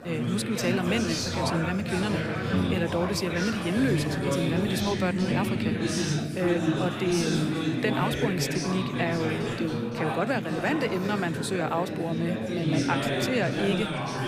øh, nu skal vi tale om mændene, så kan jeg jo sige, hvad med kvinderne? Mm. Eller Dorte siger, hvad med de hjemløse? Så kan jeg sige, hvad med de små børn nede i Afrika? Øh, og det, øh, den afsporingsteknik er jo, det jo, kan jo godt være relevante emner, man forsøger at afspore med, men man accepterer ikke